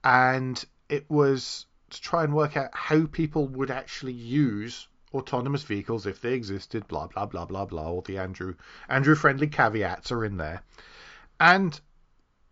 and it was to try and work out how people would actually use autonomous vehicles if they existed. Blah blah blah blah blah. All the Andrew Andrew friendly caveats are in there, and